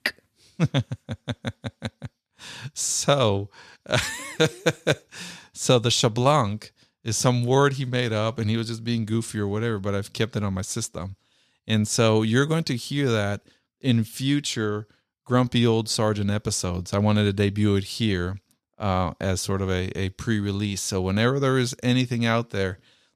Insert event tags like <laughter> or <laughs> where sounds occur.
Sure, <laughs> so, <laughs> so the shablunk is some word he made up, and he was just being goofy or whatever. But I've kept it on my system, and so you're going to hear that in future Grumpy Old Sergeant episodes. I wanted to debut it here uh, as sort of a, a pre-release, so whenever there is anything out there.